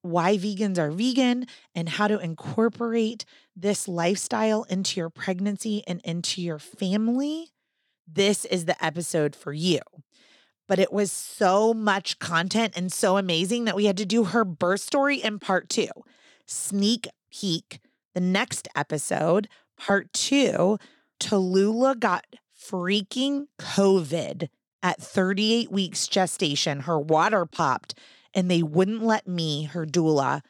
why vegans are vegan, and how to incorporate this lifestyle into your pregnancy and into your family. This is the episode for you. But it was so much content and so amazing that we had to do her birth story in part two. Sneak peek the next episode, part two. Tallulah got freaking COVID. At 38 weeks gestation, her water popped and they wouldn't let me, her doula,